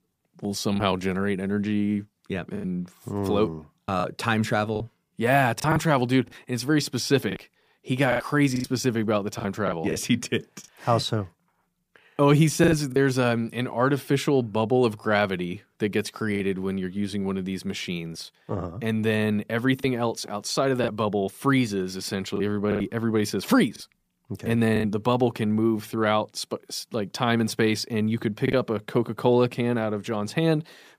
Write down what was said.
will somehow generate energy yeah. and float. Oh. Uh, time travel. Yeah, time travel, dude. And it's very specific. He got crazy specific about the time travel. Yes, he did. How so? oh he says there's um, an artificial bubble of gravity that gets created when you're using one of these machines uh-huh. and then everything else outside of that bubble freezes essentially everybody, everybody says freeze okay. and then the bubble can move throughout sp- like time and space and you could pick up a coca-cola can out of john's hand